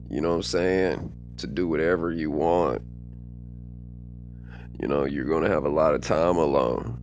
you know what i'm saying to do whatever you want you know you're going to have a lot of time alone